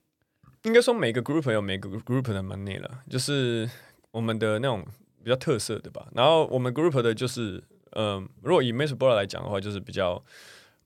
。应该说每个 group 有每个 group 的 m o n e y a 就是我们的那种比较特色的吧。然后我们 group 的就是，嗯、呃，如果以 Maspola 来讲的话，就是比较。